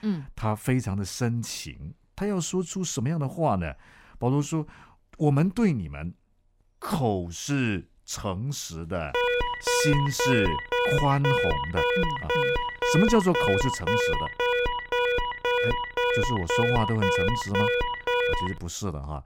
，他非常的深情，他要说出什么样的话呢？保罗说，我们对你们口是诚实的，心是宽宏的，嗯,嗯啊，什么叫做口是诚实的？哎，就是我说话都很诚实吗？啊，其实不是的哈